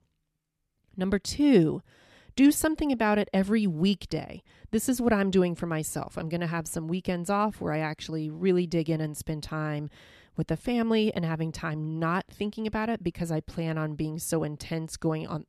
Number two, do something about it every weekday. This is what I'm doing for myself. I'm going to have some weekends off where I actually really dig in and spend time with the family and having time not thinking about it because I plan on being so intense going on